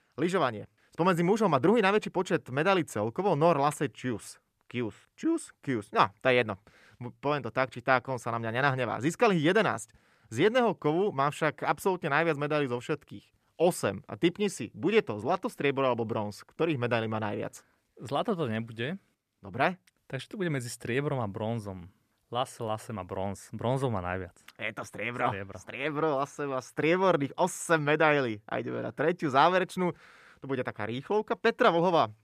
Lyžovanie. Pomedzi mužov má druhý najväčší počet medalí celkovo Nor Lasse Chius. Kius. Kius. No, to je jedno. Poviem to tak, či tak, on sa na mňa nenahnevá. Získali ich 11. Z jedného kovu má však absolútne najviac medalí zo všetkých. 8. A typni si, bude to zlato, striebro alebo bronz, ktorých medalí má najviac? Zlato to nebude. Dobre. Takže to bude medzi striebrom a bronzom. Lase, lase má bronz. bronzom má najviac. Je to striebro. Striebra. Striebro, striebro strieborných 8 medailí. A tretiu záverečnú bude taká rýchlovka. Petra Vohova